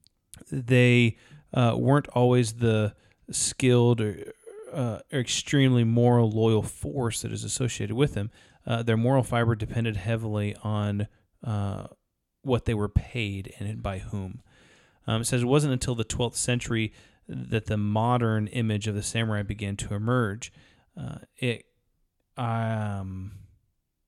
they uh, weren't always the skilled or uh, extremely moral loyal force that is associated with them uh, their moral fiber depended heavily on uh, what they were paid and by whom um, it says it wasn't until the 12th century that the modern image of the samurai began to emerge uh, it um,